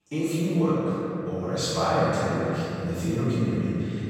If you work or aspire to work in the theater community,